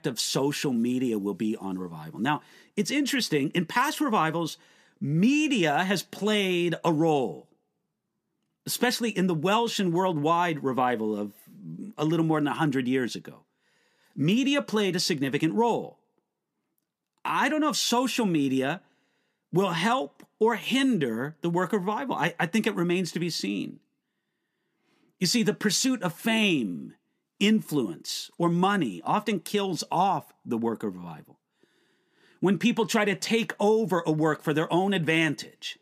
of social media will be on revival. Now, it's interesting, in past revivals, media has played a role, especially in the Welsh and worldwide revival of a little more than 100 years ago. Media played a significant role. I don't know if social media will help. Or hinder the work of revival? I, I think it remains to be seen. You see, the pursuit of fame, influence, or money often kills off the work of revival. When people try to take over a work for their own advantage,